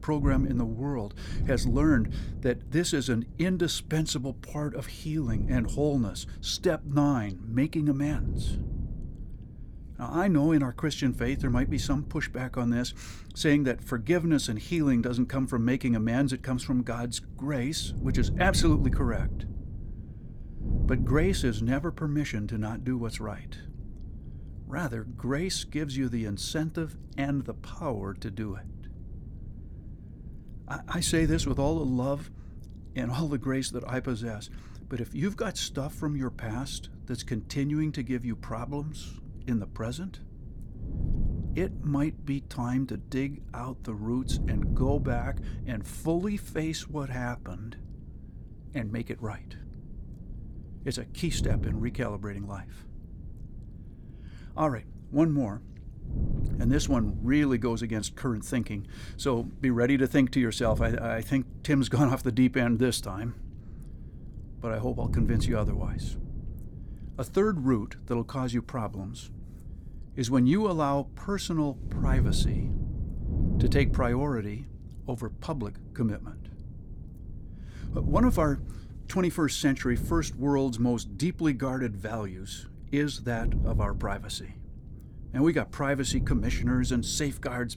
program in the world has learned that this is an indispensable part of healing and wholeness. Step nine making amends. Now, I know in our Christian faith there might be some pushback on this, saying that forgiveness and healing doesn't come from making amends, it comes from God's grace, which is absolutely correct. But grace is never permission to not do what's right. Rather, grace gives you the incentive and the power to do it. I, I say this with all the love and all the grace that I possess, but if you've got stuff from your past that's continuing to give you problems, in the present, it might be time to dig out the roots and go back and fully face what happened and make it right. It's a key step in recalibrating life. All right, one more, and this one really goes against current thinking, so be ready to think to yourself. I, I think Tim's gone off the deep end this time, but I hope I'll convince you otherwise. A third route that'll cause you problems is when you allow personal privacy to take priority over public commitment. One of our 21st century, first world's most deeply guarded values is that of our privacy. And we got privacy commissioners and safeguards